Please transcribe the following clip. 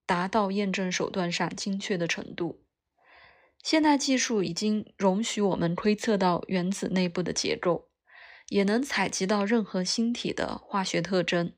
达到验证手段上精确的程度。现代技术已经容许我们推测到原子内部的结构，也能采集到任何星体的化学特征